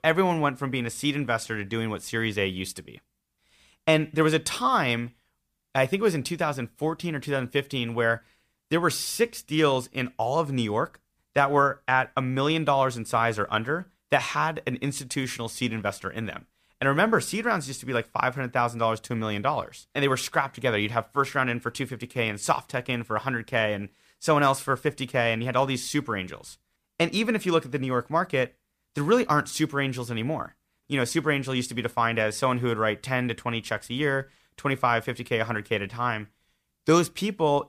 everyone went from being a seed investor to doing what Series A used to be. And there was a time, I think it was in 2014 or 2015, where there were six deals in all of New York that were at a million dollars in size or under that had an institutional seed investor in them. And remember, seed rounds used to be like $500,000 to a million dollars. And they were scrapped together. You'd have first round in for 250K and soft tech in for 100K and someone else for 50K. And you had all these super angels. And even if you look at the New York market, there really aren't super angels anymore. You know, Super Angel used to be defined as someone who would write 10 to 20 checks a year, 25, 50K, 100K at a time. Those people